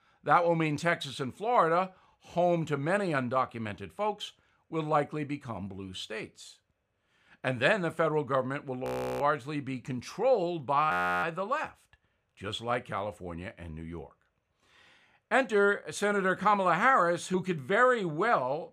That will mean Texas and Florida, home to many undocumented folks, will likely become blue states. And then the federal government will largely be controlled by the left. Just like California and New York. Enter Senator Kamala Harris, who could very well